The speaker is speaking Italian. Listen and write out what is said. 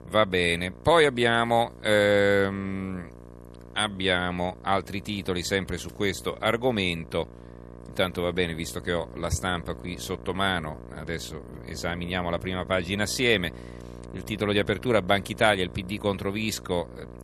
Va bene. Poi abbiamo... Ehm... Abbiamo altri titoli sempre su questo argomento. Intanto va bene, visto che ho la stampa qui sotto mano, adesso esaminiamo la prima pagina assieme. Il titolo di apertura: Banca Italia, il PD contro Visco.